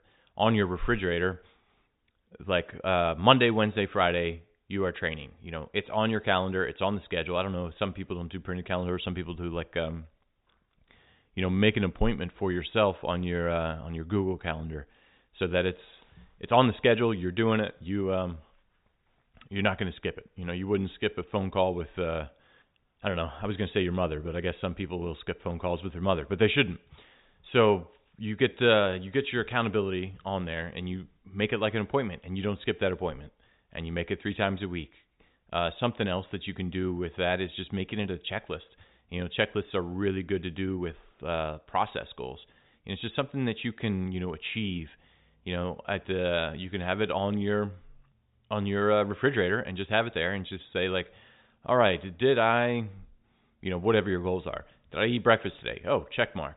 on your refrigerator, like uh Monday, Wednesday, Friday, you are training. You know, it's on your calendar. It's on the schedule. I don't know. Some people don't do printed calendars. Some people do like um you know make an appointment for yourself on your uh on your Google calendar so that it's it's on the schedule. You're doing it. You um you're not gonna skip it. You know, you wouldn't skip a phone call with uh I don't know. I was going to say your mother, but I guess some people will skip phone calls with their mother, but they shouldn't. So you get uh, you get your accountability on there, and you make it like an appointment, and you don't skip that appointment, and you make it three times a week. Uh, something else that you can do with that is just making it a checklist. You know, checklists are really good to do with uh, process goals, and it's just something that you can you know achieve. You know, at the you can have it on your on your uh, refrigerator and just have it there and just say like. All right. Did I, you know, whatever your goals are, did I eat breakfast today? Oh, check